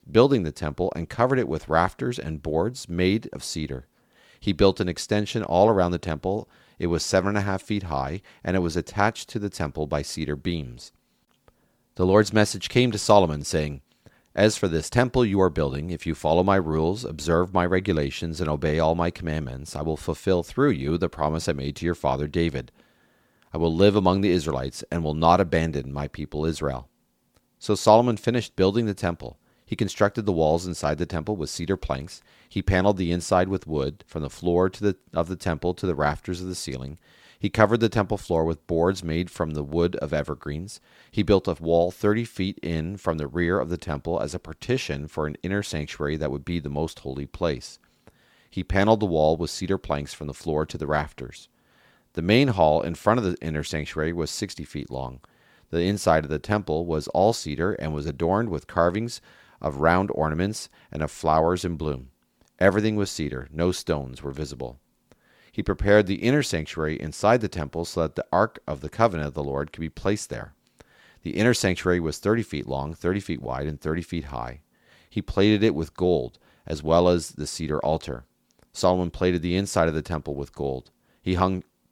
building the temple and covered it with rafters and boards made of cedar he built an extension all around the temple it was seven and a half feet high and it was attached to the temple by cedar beams the Lord's message came to Solomon, saying, "As for this temple you are building, if you follow my rules, observe my regulations, and obey all my commandments, I will fulfill through you the promise I made to your father David: I will live among the Israelites, and will not abandon my people Israel." So Solomon finished building the temple. He constructed the walls inside the temple with cedar planks. He panelled the inside with wood, from the floor to the, of the temple to the rafters of the ceiling. He covered the temple floor with boards made from the wood of evergreens. He built a wall thirty feet in from the rear of the temple as a partition for an inner sanctuary that would be the most holy place. He paneled the wall with cedar planks from the floor to the rafters. The main hall in front of the inner sanctuary was sixty feet long. The inside of the temple was all cedar and was adorned with carvings of round ornaments and of flowers in bloom. Everything was cedar, no stones were visible. He prepared the inner sanctuary inside the temple so that the Ark of the Covenant of the Lord could be placed there. The inner sanctuary was 30 feet long, 30 feet wide, and 30 feet high. He plated it with gold, as well as the cedar altar. Solomon plated the inside of the temple with gold. He hung